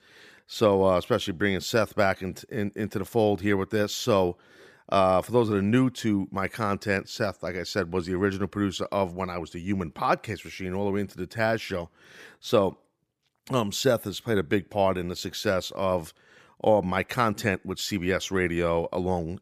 So uh, especially bringing Seth back in, in, into the fold here with this. So. Uh, for those that are new to my content, Seth, like I said, was the original producer of "When I Was the Human Podcast Machine" all the way into the Taz Show. So, um, Seth has played a big part in the success of all my content with CBS Radio, along